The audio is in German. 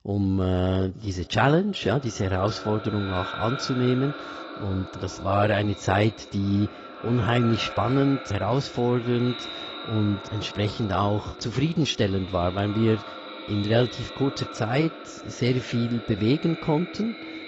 um äh, diese Challenge, ja, diese Herausforderung auch anzunehmen. Und das war eine Zeit, die unheimlich spannend, herausfordernd und entsprechend auch zufriedenstellend war, weil wir in relativ kurzer Zeit sehr viel bewegen konnten.